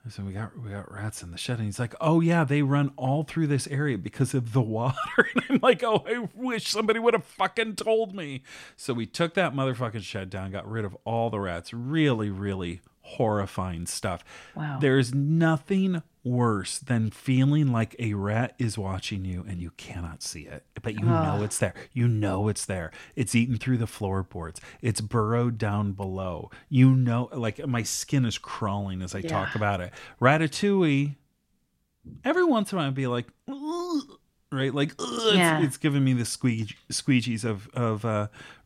so we got we got rats in the shed, and he's like, Oh yeah, they run all through this area because of the water. And I'm like, Oh, I wish somebody would have fucking told me. So we took that motherfucking shed down, got rid of all the rats. Really, really horrifying stuff. Wow. There's nothing Worse than feeling like a rat is watching you and you cannot see it, but you Ugh. know it's there. You know it's there. It's eaten through the floorboards. It's burrowed down below. You know, like my skin is crawling as I yeah. talk about it. Ratatouille. Every once in a while, I'd be like, right, like it's, yeah. it's giving me the squeege- squeegees of of